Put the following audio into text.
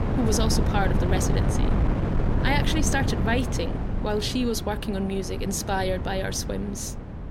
who was also part of the residency. I actually started writing while she was working on music inspired by our swims.